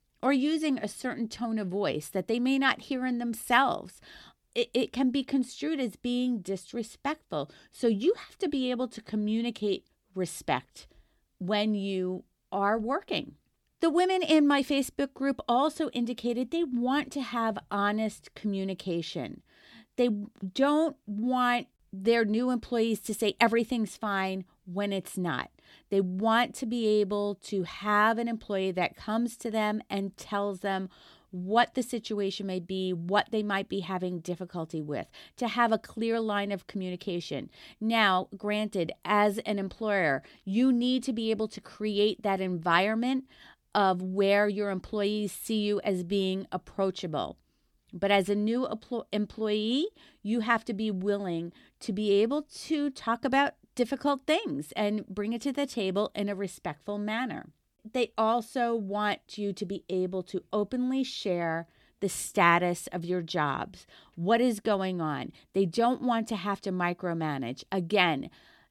or using a certain tone of voice that they may not hear in themselves. It can be construed as being disrespectful. So, you have to be able to communicate respect when you are working. The women in my Facebook group also indicated they want to have honest communication. They don't want their new employees to say everything's fine when it's not. They want to be able to have an employee that comes to them and tells them, what the situation may be what they might be having difficulty with to have a clear line of communication now granted as an employer you need to be able to create that environment of where your employees see you as being approachable but as a new empl- employee you have to be willing to be able to talk about difficult things and bring it to the table in a respectful manner they also want you to be able to openly share the status of your jobs. What is going on? They don't want to have to micromanage. Again,